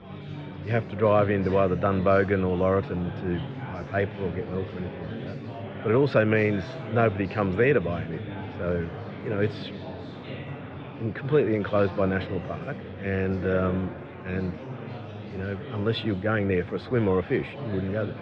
you have to drive into either Dunbogan or Lauriton to buy paper or get milk or anything like that. But it also means nobody comes there to buy anything. So you know, it's in completely enclosed by national park and um, and. You know, unless you're going there for a swim or a fish, you wouldn't go there.